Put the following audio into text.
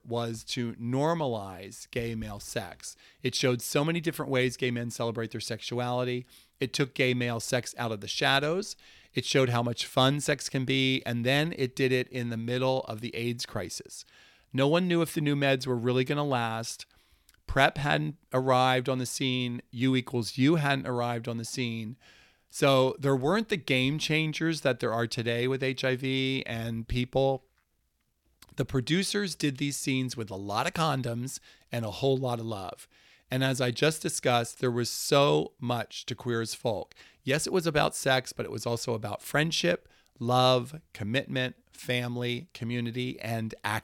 was to normalize gay male sex it showed so many different ways gay men celebrate their sexuality it took gay male sex out of the shadows it showed how much fun sex can be and then it did it in the middle of the aids crisis no one knew if the new meds were really going to last prep hadn't arrived on the scene u equals you hadn't arrived on the scene so, there weren't the game changers that there are today with HIV and people. The producers did these scenes with a lot of condoms and a whole lot of love. And as I just discussed, there was so much to Queer as Folk. Yes, it was about sex, but it was also about friendship, love, commitment, family, community, and